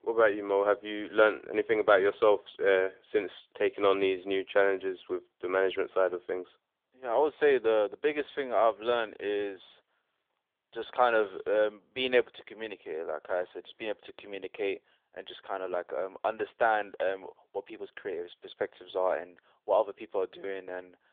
What about you, Mo? Have you learned anything about yourself uh, since taking on these new challenges with the management side of things? Yeah, I would say the, the biggest thing I've learned is just kind of um, being able to communicate like i said just being able to communicate and just kind of like um, understand um, what people's creative perspectives are and what other people are doing and